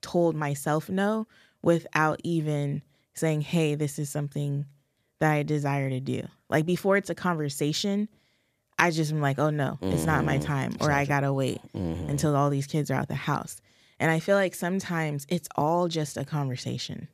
told myself no without even saying, hey, this is something that I desire to do. Like before it's a conversation. I just am like, oh no, it's mm-hmm. not my time, not or true. I gotta wait mm-hmm. until all these kids are out the house. And I feel like sometimes it's all just a conversation.